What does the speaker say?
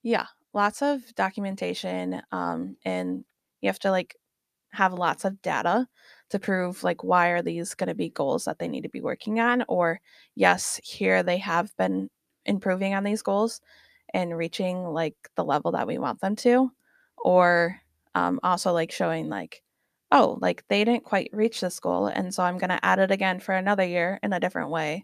yeah lots of documentation um, and you have to like have lots of data to prove like why are these going to be goals that they need to be working on or yes here they have been improving on these goals and reaching like the level that we want them to or um, also like showing like Oh, like they didn't quite reach the goal, and so I'm going to add it again for another year in a different way,